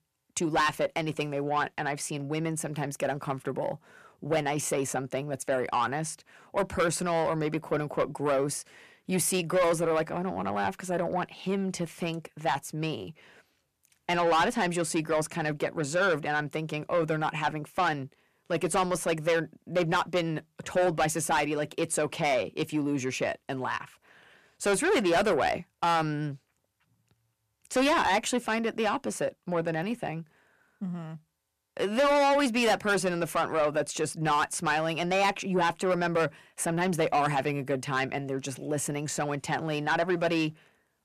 to laugh at anything they want. And I've seen women sometimes get uncomfortable. When I say something that's very honest or personal or maybe quote unquote gross, you see girls that are like, Oh, I don't want to laugh because I don't want him to think that's me. And a lot of times you'll see girls kind of get reserved and I'm thinking, oh, they're not having fun. Like it's almost like they're they've not been told by society, like, it's okay if you lose your shit and laugh. So it's really the other way. Um so yeah, I actually find it the opposite more than anything. Mm-hmm. There'll always be that person in the front row that's just not smiling and they actually you have to remember sometimes they are having a good time and they're just listening so intently not everybody